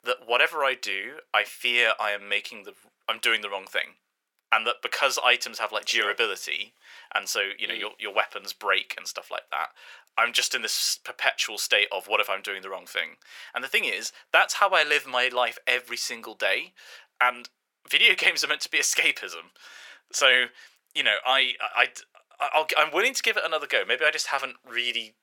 that whatever i do i fear i am making the i'm doing the wrong thing and that because items have like durability and so you know mm. your, your weapons break and stuff like that i'm just in this perpetual state of what if i'm doing the wrong thing and the thing is that's how i live my life every single day and video games are meant to be escapism so you know i i I'll, I'm willing to give it another go. Maybe I just haven't really